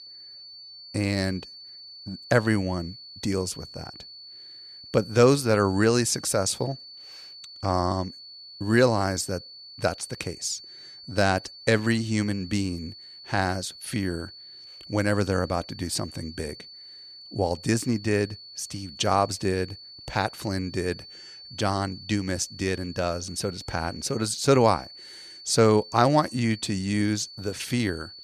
and everyone deals with that but those that are really successful um, realize that that's the case that every human being has fear whenever they're about to do something big while disney did steve jobs did pat flynn did john dumas did and does and so does pat and so does so do i so i want you to use the fear